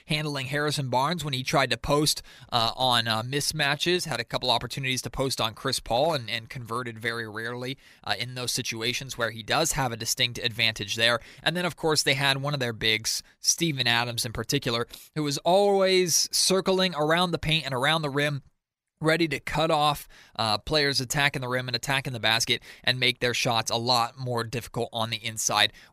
handling Harrison Barnes when he tried to post uh, on uh, mismatches, had a couple opportunities to post on Chris Paul and, and converted very... Very rarely uh, in those situations where he does have a distinct advantage there. And then, of course, they had one of their bigs, Stephen Adams in particular, who was always circling around the paint and around the rim, ready to cut off. Uh, players attack in the rim and attack in the basket and make their shots a lot more difficult on the inside